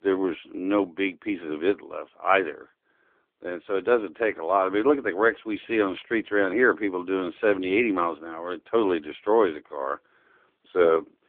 there was no big pieces of it left either, and so it doesn't take a lot. of I mean, look at the wrecks we see on the streets around here; people doing 70, 80 miles an hour, it totally destroys a car. So,